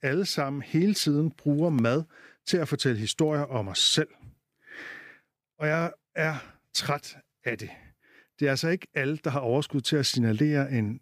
alle sammen hele tiden bruger mad til at fortælle historier om os selv. Og jeg er træt af det. Det er altså ikke alle, der har overskud til at signalere en